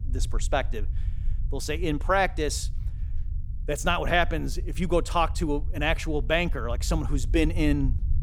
this perspective they'll say in practice that's not what happens if you go talk to an actual banker like someone who's been in